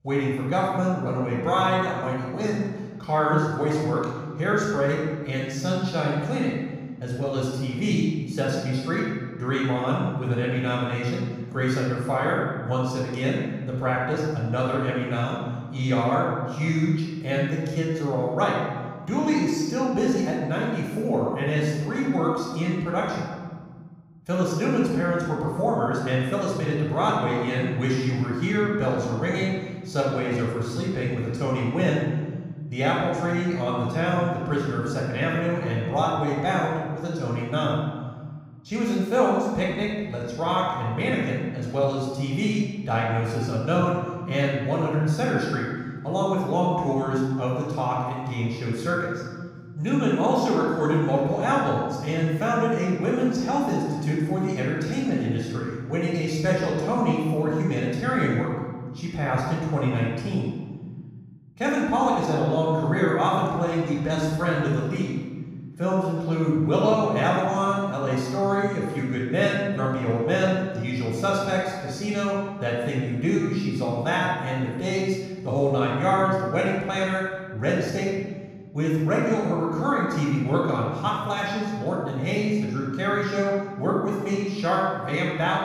Waiting for Guffman, Runaway Bride, A Mighty Wind, Cars, Voice Work, Hairspray, and Sunshine Cleaning, as well as TV, Sesame Street, Dream On with an Emmy nomination, Grace Under Fire, Once and Again, The Practice, another Emmy nom, ER, Huge, and The Kids Are Alright. Dooley is still busy at 94 and has three works in production. Phyllis Newman's parents were performers and Phyllis made it to Broadway in Wish You Were Here, Bells Are Ringing, Subways Are For Sleeping with a Tony win, The Apple Tree on the Town, The Prisoner of 2nd Avenue and Broadway Bound with a Tony nom. She was in films Picnic, Let's Rock and Mannequin as well as TV Diagnosis Unknown and 100 Center Street along with long tours of the talk and game show circuits newman also recorded multiple albums and founded a women's health institute for the entertainment industry winning a special tony for humanitarian work she passed in twenty nineteen kevin pollak has had a long career often playing the best friend of the lead films include willow avalon la story a few good men grumpy old men the usual suspects casino that thing you do she's all that end of days the whole nine yards the wedding planner red state. With regular or recurring TV work on Hot Flashes, Morton and Hayes, the Drew Carey show, Work with Me, Shark Vamped Out,